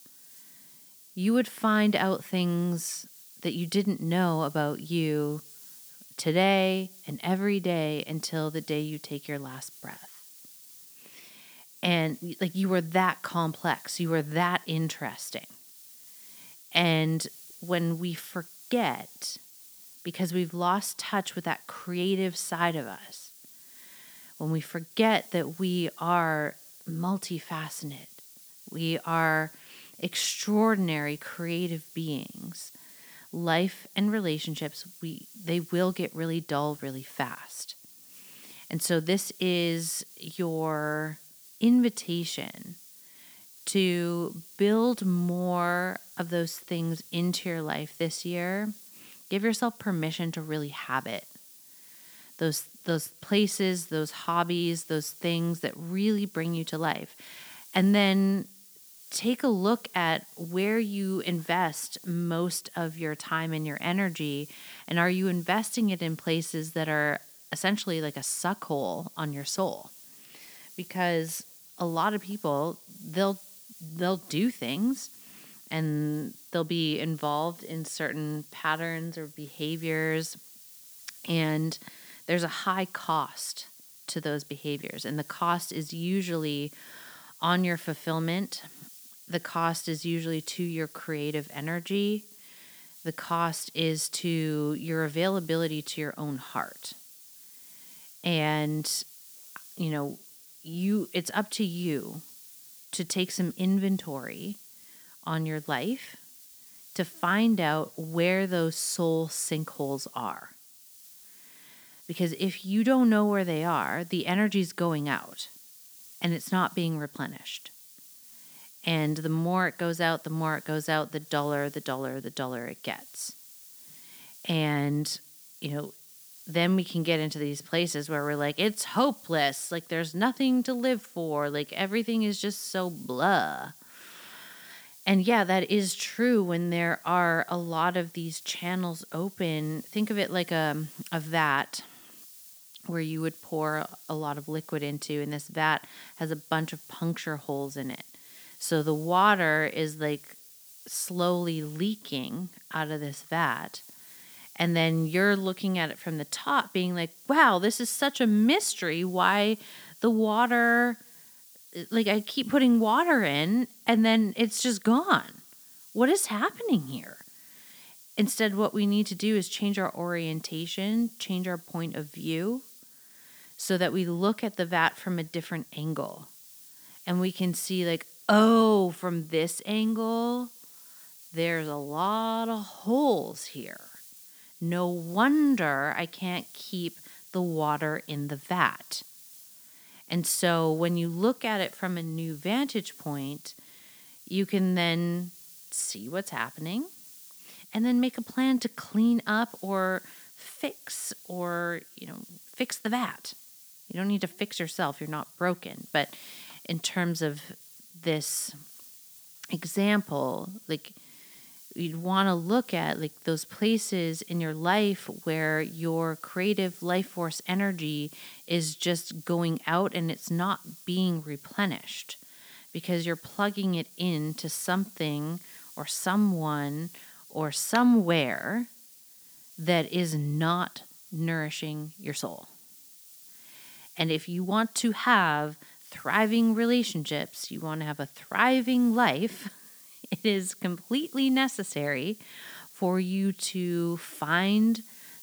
you would find out things that you didn't know about you today and every day until the day you take your last breath. And like you were that complex, you were that interesting. And when we forget, because we've lost touch with that creative side of us, when we forget that we are. Multifaceted, we are extraordinary creative beings. Life and relationships, we they will get really dull really fast, and so this is your invitation to build more of those things into your life this year. Give yourself permission to really have it. Those, those places those hobbies those things that really bring you to life and then take a look at where you invest most of your time and your energy and are you investing it in places that are essentially like a suck hole on your soul because a lot of people they'll they'll do things and they'll be involved in certain patterns or behaviors and there's a high cost to those behaviors and the cost is usually on your fulfillment the cost is usually to your creative energy the cost is to your availability to your own heart and you know you it's up to you to take some inventory on your life to find out where those soul sinkholes are because if you don't know where they are the energy's going out and it's not being replenished and the more it goes out the more it goes out the duller the duller the duller it gets and you know then we can get into these places where we're like it's hopeless like there's nothing to live for like everything is just so blah and yeah that is true when there are a lot of these channels open think of it like a of that where you would pour a lot of liquid into, and this vat has a bunch of puncture holes in it. So the water is like slowly leaking out of this vat. And then you're looking at it from the top, being like, wow, this is such a mystery. Why the water, like I keep putting water in and then it's just gone. What is happening here? Instead, what we need to do is change our orientation, change our point of view so that we look at the vat from a different angle and we can see like oh from this angle there's a lot of holes here no wonder i can't keep the water in the vat and so when you look at it from a new vantage point you can then see what's happening and then make a plan to clean up or fix or you know fix the vat you don't need to fix yourself you're not broken but in terms of this example like you'd want to look at like those places in your life where your creative life force energy is just going out and it's not being replenished because you're plugging it into something or someone or somewhere that is not nourishing your soul and if you want to have thriving relationships, you want to have a thriving life, it is completely necessary for you to find